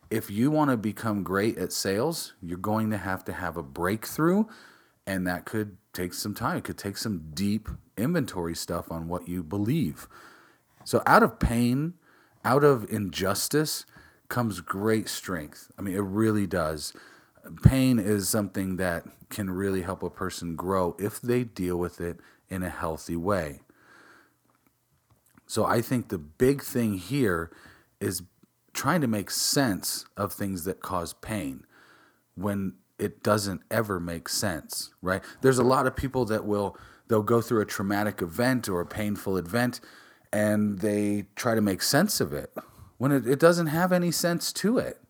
if you want to become great at sales, you're going to have to have a breakthrough. And that could take some time. It could take some deep inventory stuff on what you believe. So, out of pain, out of injustice, comes great strength. I mean, it really does. Pain is something that can really help a person grow if they deal with it in a healthy way. So, I think the big thing here is trying to make sense of things that cause pain when it doesn't ever make sense right there's a lot of people that will they'll go through a traumatic event or a painful event and they try to make sense of it when it, it doesn't have any sense to it